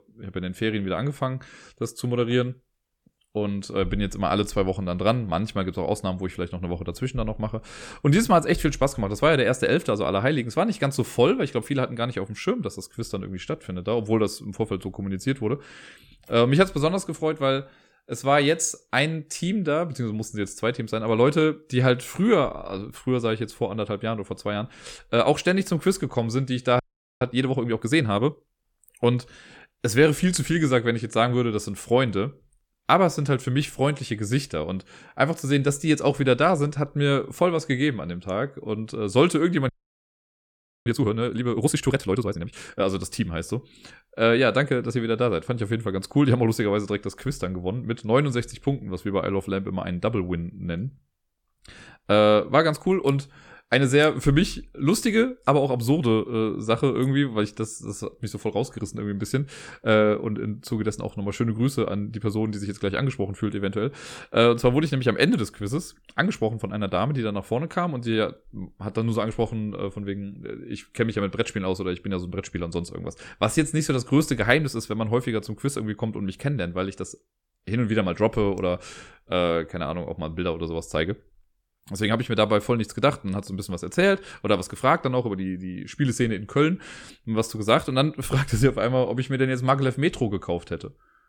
ich habe in den Ferien wieder angefangen, das zu moderieren. Und äh, bin jetzt immer alle zwei Wochen dann dran. Manchmal gibt es auch Ausnahmen, wo ich vielleicht noch eine Woche dazwischen dann noch mache. Und dieses Mal hat es echt viel Spaß gemacht. Das war ja der erste Elfte, also aller Heiligen. Es war nicht ganz so voll, weil ich glaube, viele hatten gar nicht auf dem Schirm, dass das Quiz dann irgendwie stattfindet, da, obwohl das im Vorfeld so kommuniziert wurde. Äh, mich hat es besonders gefreut, weil. Es war jetzt ein Team da, beziehungsweise mussten es jetzt zwei Teams sein, aber Leute, die halt früher, also früher sage ich jetzt vor anderthalb Jahren oder vor zwei Jahren, äh, auch ständig zum Quiz gekommen sind, die ich da halt jede Woche irgendwie auch gesehen habe. Und es wäre viel zu viel gesagt, wenn ich jetzt sagen würde, das sind Freunde, aber es sind halt für mich freundliche Gesichter. Und einfach zu sehen, dass die jetzt auch wieder da sind, hat mir voll was gegeben an dem Tag. Und äh, sollte irgendjemand hier zuhören, ne? liebe Russisch-Tourette-Leute, so heißen die nämlich, äh, also das Team heißt so. Uh, ja, danke, dass ihr wieder da seid. Fand ich auf jeden Fall ganz cool. Die haben mal lustigerweise direkt das Quiz dann gewonnen. Mit 69 Punkten, was wir bei I of Lamp immer einen Double Win nennen. Uh, war ganz cool und. Eine sehr für mich lustige, aber auch absurde äh, Sache irgendwie, weil ich das, das hat mich so voll rausgerissen irgendwie ein bisschen. Äh, und im Zuge dessen auch nochmal schöne Grüße an die Person, die sich jetzt gleich angesprochen fühlt eventuell. Äh, und zwar wurde ich nämlich am Ende des Quizzes angesprochen von einer Dame, die dann nach vorne kam und sie hat dann nur so angesprochen äh, von wegen, ich kenne mich ja mit Brettspielen aus oder ich bin ja so ein Brettspieler und sonst irgendwas. Was jetzt nicht so das größte Geheimnis ist, wenn man häufiger zum Quiz irgendwie kommt und mich kennenlernt, weil ich das hin und wieder mal droppe oder äh, keine Ahnung, auch mal Bilder oder sowas zeige. Deswegen habe ich mir dabei voll nichts gedacht und hat so ein bisschen was erzählt oder was gefragt dann auch über die, die Spieleszene in Köln und was du so gesagt und dann fragte sie auf einmal, ob ich mir denn jetzt Maglev Metro gekauft hätte.